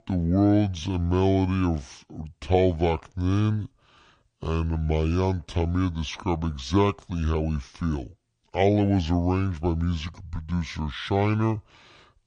the words and melody of Tal Vaknin and Mayan Tamir describe exactly how we feel. Ale was arranged by music producer Shiner